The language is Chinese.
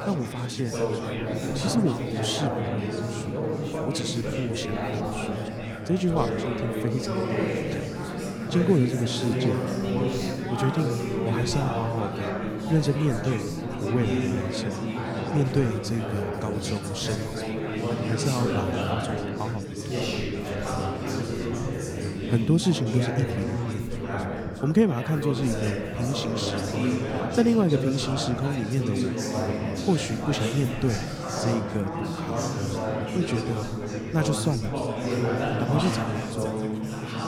让我发现，其实我不是不会读书，我只是不想读书。这句话好像听非常多人讲。经过了这个事件，我决定，我还是要好好的认真面对我未来的人生。面对这个高中生活，还是要把高中好好的读完。很多事情都是一体两面的，我们可以把它看作是一个平行时空，在另外一个平行时空里面的我，或许不想面对这一个补考，会觉得那就算了吧，赶快去找工作